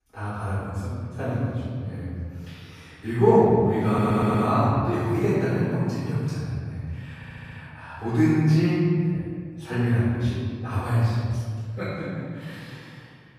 다 바라면서 사는 거죠. 예. 그리고 우리가 또 0이 된다면 너무 재미없잖아요. 예. 뭐든지 예, 삶이란 것이 남아야지 재밌습니다.